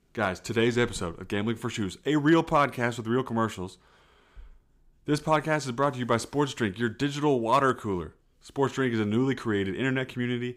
guys today's episode of gambling for shoes a real podcast with real commercials this podcast is brought to you by sports drink your digital water cooler sports drink is a newly created internet community